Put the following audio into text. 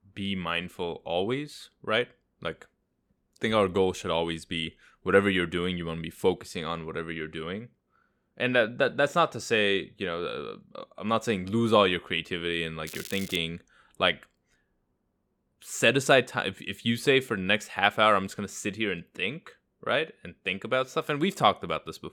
be mindful always, right? Like I think our goal should always be whatever you're doing, you want to be focusing on whatever you're doing. And that, that, that's not to say, you know, uh, I'm not saying lose all your creativity and like your thinking. Like, set aside time. If, if you say for the next half hour, I'm just going to sit here and think, right? And think about stuff. And we've talked about this